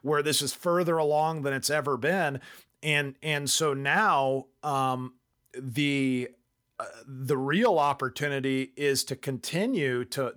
where this is further along than it's ever been and and so now um the uh, the real opportunity is to continue to